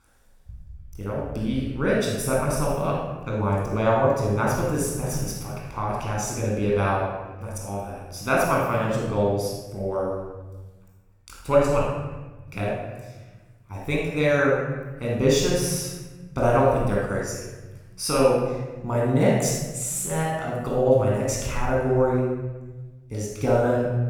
you know be rich and set myself up in life the way I want to and that's what this that's what this fucking podcast is going to be about that's all that. So that's my financial goals for 2020. Okay? I think they're ambitious, but I don't think they're crazy. So my next set of goals, my next category is going to